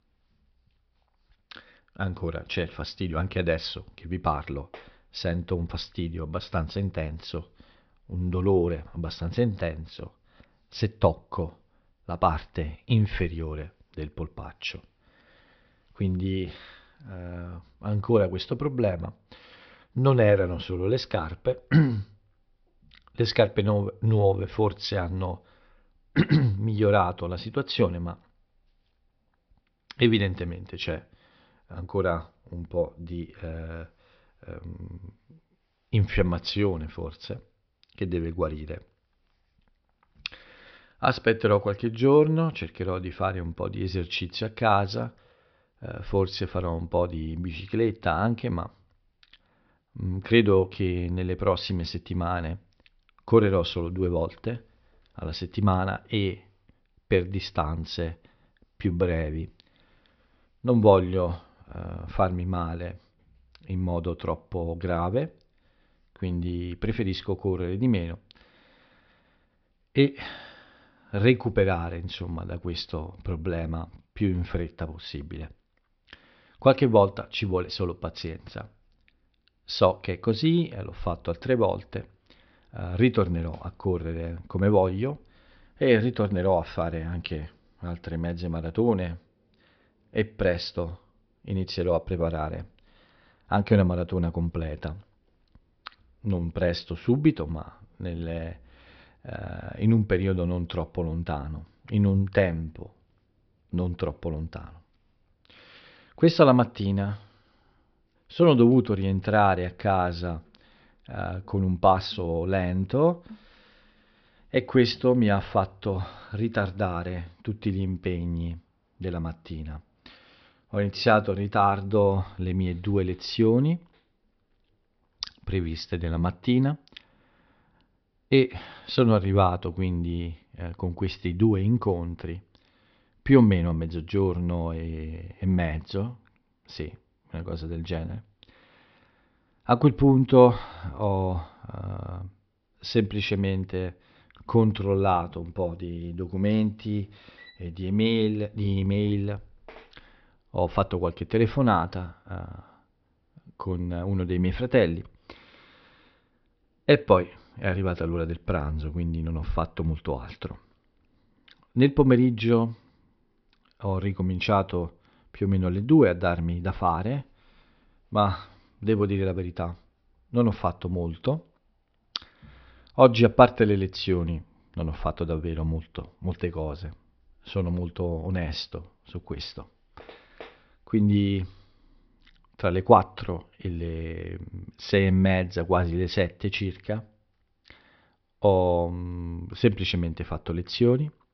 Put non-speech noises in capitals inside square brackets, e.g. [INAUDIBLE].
ancora c'è il fastidio, anche adesso che vi parlo sento un fastidio abbastanza intenso, un dolore abbastanza intenso se tocco la parte inferiore del polpaccio. Quindi eh, ancora questo problema, non erano solo le scarpe, [COUGHS] le scarpe nu- nuove forse hanno [COUGHS] migliorato la situazione, ma evidentemente c'è. Ancora un po' di eh, ehm, infiammazione. Forse, che deve guarire, aspetterò qualche giorno, cercherò di fare un po' di esercizio a casa, eh, forse farò un po' di bicicletta, anche, ma mh, credo che nelle prossime settimane correrò solo due volte alla settimana e per distanze più brevi. Non voglio farmi male in modo troppo grave quindi preferisco correre di meno e recuperare insomma da questo problema più in fretta possibile qualche volta ci vuole solo pazienza so che è così e l'ho fatto altre volte ritornerò a correre come voglio e ritornerò a fare anche altre mezze maratone e presto Inizierò a preparare anche una maratona completa, non presto subito, ma nelle, eh, in un periodo non troppo lontano, in un tempo non troppo lontano. Questa la mattina sono dovuto rientrare a casa eh, con un passo lento e questo mi ha fatto ritardare tutti gli impegni della mattina. Ho iniziato in ritardo le mie due lezioni previste della mattina e sono arrivato quindi eh, con questi due incontri, più o meno a mezzogiorno e, e mezzo, sì, una cosa del genere. A quel punto ho eh, semplicemente controllato un po' di documenti e eh, di email. Di email ho fatto qualche telefonata uh, con uno dei miei fratelli. E poi è arrivata l'ora del pranzo, quindi non ho fatto molto altro. Nel pomeriggio ho ricominciato più o meno alle due a darmi da fare, ma devo dire la verità, non ho fatto molto. Oggi a parte le lezioni, non ho fatto davvero molto, molte cose. Sono molto onesto su questo. Quindi tra le 4 e le 6 e mezza, quasi le 7 circa, ho semplicemente fatto lezioni,